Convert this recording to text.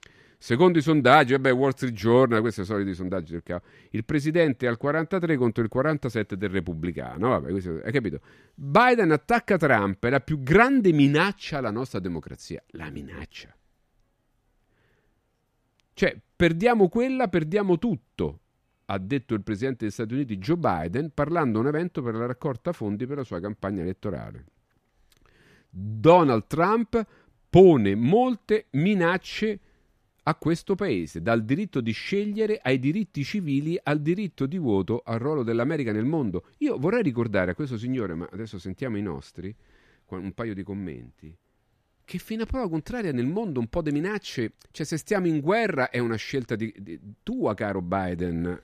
Secondo i sondaggi, vabbè, Wall Street Journal, questi sono i soliti sondaggi. Il presidente è al 43 contro il 47 del repubblicano. Vabbè, è, è Biden attacca Trump, è la più grande minaccia alla nostra democrazia. La minaccia. Cioè, perdiamo quella, perdiamo tutto. Ha detto il presidente degli Stati Uniti Joe Biden parlando a un evento per la raccolta fondi per la sua campagna elettorale. Donald Trump pone molte minacce a questo paese, dal diritto di scegliere ai diritti civili al diritto di voto al ruolo dell'America nel mondo. Io vorrei ricordare a questo signore, ma adesso sentiamo i nostri, un paio di commenti che fino a prova contraria nel mondo un po' di minacce cioè se stiamo in guerra è una scelta di, di, tua caro Biden